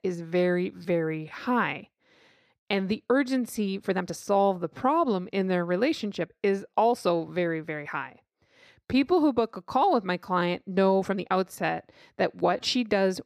is very, very high. And the urgency for them to solve the problem in their relationship is also very, very high. People who book a call with my client know from the outset that what she does